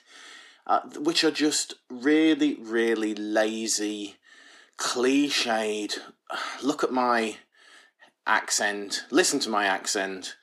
which are just really, really lazy, cliched. Look at my accent, listen to my accent.